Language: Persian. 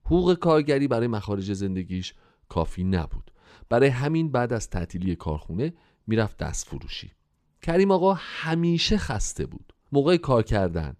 حقوق کارگری برای مخارج زندگیش کافی نبود برای همین بعد از تعطیلی کارخونه میرفت دست فروشی کریم آقا همیشه خسته بود موقع کار کردن